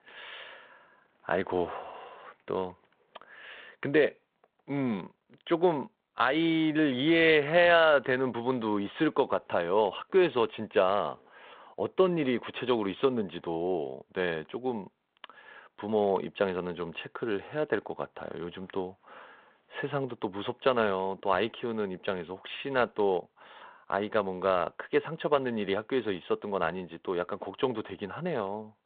아이고, 또. 근데, 음, 조금, 아이를 이해해야 되는 부분도 있을 것 같아요. 학교에서 진짜 어떤 일이 구체적으로 있었는지도 네, 조금 부모 입장에서는 좀 체크를 해야 될것 같아요. 요즘 또 세상도 또 무섭잖아요. 또 아이 키우는 입장에서 혹시나 또 아이가 뭔가 크게 상처받는 일이 학교에서 있었던 건 아닌지 또 약간 걱정도 되긴 하네요.